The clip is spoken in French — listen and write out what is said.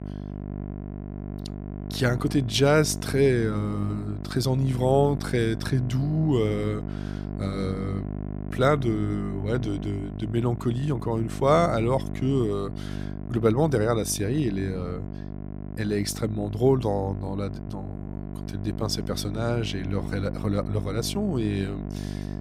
qui a un côté jazz très... Euh, très enivrant, très très doux... Euh, euh, plein de, ouais, de, de... de mélancolie, encore une fois, alors que, euh, globalement, derrière la série, elle est, euh, elle est extrêmement drôle dans, dans la, dans, quand elle dépeint ses personnages et leurs rela- leur relations, et... Euh,